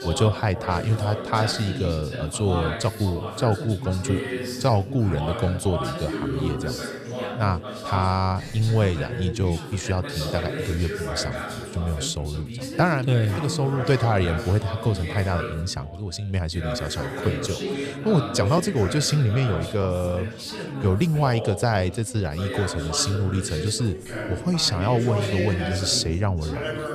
我就害他，因为他他是一个呃做照顾照顾工作，照顾人的工作的一个行业这样子。那他因为染疫就必须要停大概一个月不能上班，就没有收入这样。当然，这个收入对他而言不会他构成太大的影响，可是我心里面还是有点小小的愧疚。那我讲到这个，我就心里面有一个有另外一个在这次染疫过程的心路历程，就是我会想要问一个问题，就是谁让我染疫？